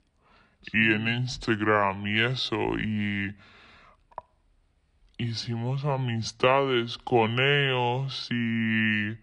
y en Instagram y eso y hicimos amistades con ellos y